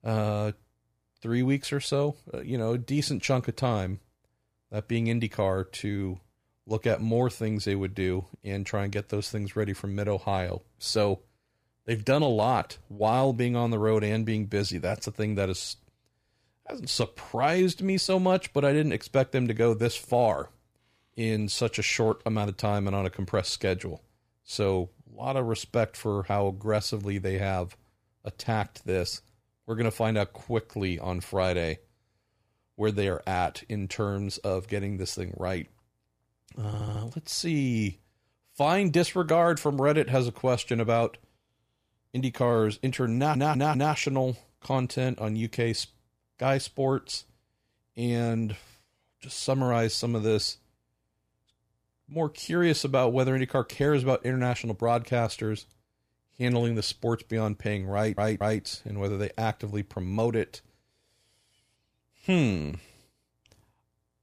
three weeks or so? Uh, you know, a decent chunk of time, that being IndyCar, to look at more things they would do and try and get those things ready for mid Ohio. So they've done a lot while being on the road and being busy. That's the thing that is. Hasn't surprised me so much, but I didn't expect them to go this far in such a short amount of time and on a compressed schedule. So, a lot of respect for how aggressively they have attacked this. We're going to find out quickly on Friday where they are at in terms of getting this thing right. Uh, let's see. Fine disregard from Reddit has a question about IndyCar's international content on UK Sky Sports and just summarize some of this. more curious about whether indycar cares about international broadcasters handling the sports beyond paying rights and whether they actively promote it. hmm.